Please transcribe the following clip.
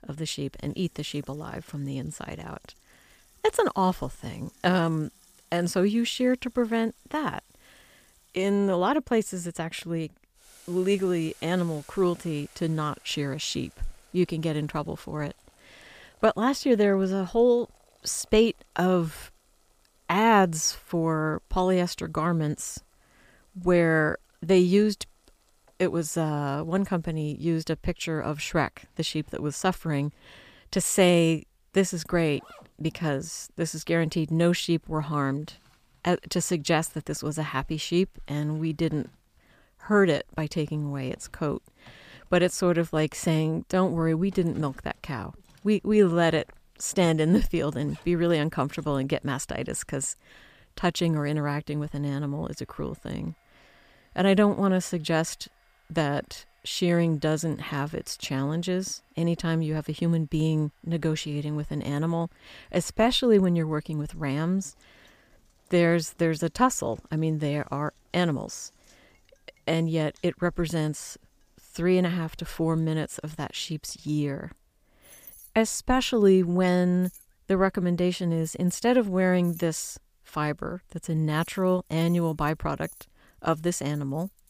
of the sheep and eat the sheep alive from the inside out. It's an awful thing, um, and so you shear to prevent that. In a lot of places, it's actually legally animal cruelty to not shear a sheep. You can get in trouble for it. But last year there was a whole spate of ads for polyester garments where they used it was uh, one company used a picture of Shrek, the sheep that was suffering, to say, This is great because this is guaranteed no sheep were harmed, to suggest that this was a happy sheep and we didn't. Hurt it by taking away its coat. But it's sort of like saying, Don't worry, we didn't milk that cow. We, we let it stand in the field and be really uncomfortable and get mastitis because touching or interacting with an animal is a cruel thing. And I don't want to suggest that shearing doesn't have its challenges. Anytime you have a human being negotiating with an animal, especially when you're working with rams, there's, there's a tussle. I mean, they are animals. And yet, it represents three and a half to four minutes of that sheep's year. Especially when the recommendation is instead of wearing this fiber that's a natural annual byproduct of this animal,